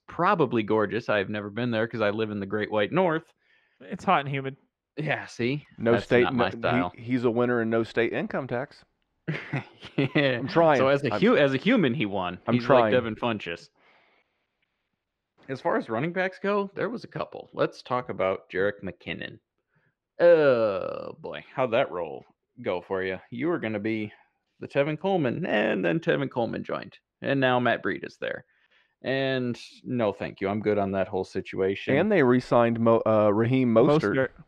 probably gorgeous. I've never been there because I live in the great white north. It's hot and humid. Yeah, see. No That's state not my style. No, he, He's a winner in no state income tax. yeah. I'm trying. So, as a hu- as a human, he won. He's I'm trying. Like Devin Funches. As far as running backs go, there was a couple. Let's talk about Jarek McKinnon. Oh, boy. How'd that role go for you? You were going to be the Tevin Coleman. And then Tevin Coleman joined. And now Matt Breed is there. And no, thank you. I'm good on that whole situation. And they re signed Mo- uh, Raheem Mostert. Mostert.